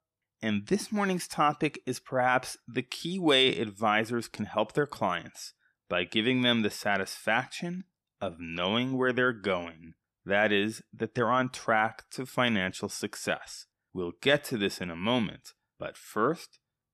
and this morning's topic is perhaps the key way advisors can help their clients by giving them the satisfaction of knowing where they're going that is that they're on track to financial success. We'll get to this in a moment, but first,